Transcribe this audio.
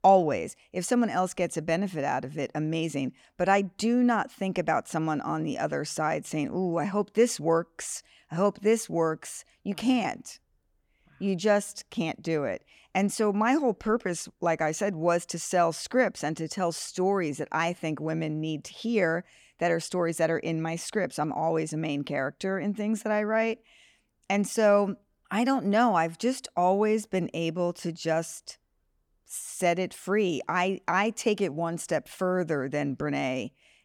always if someone else gets a benefit out of it amazing but i do not think about someone on the other side saying oh i hope this works i hope this works you can't wow. you just can't do it and so my whole purpose like i said was to sell scripts and to tell stories that i think women need to hear that are stories that are in my scripts i'm always a main character in things that i write and so i don't know i've just always been able to just set it free. I I take it one step further than Brené